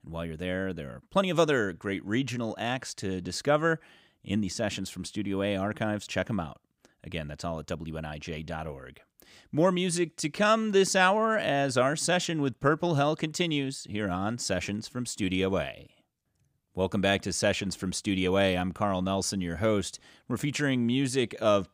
And while you're there, there are plenty of other great regional acts to discover in the Sessions from Studio A archives. Check them out. Again, that's all at WNIJ.org more music to come this hour as our session with purple hell continues here on sessions from studio a welcome back to sessions from studio a i'm carl nelson your host we're featuring music of